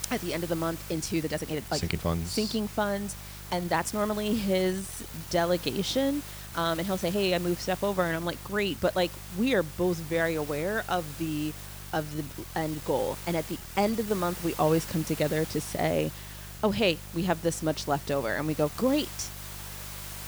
at the end of the month into the designated like, sinking funds. Sinking funds, and that's normally his delegation. Um, and he'll say, "Hey, I move stuff over," and I'm like, "Great," but like, we are both very aware of the of the end goal. And at the end of the month we always come together to say, Oh, hey, we have this much left over. And we go, Great.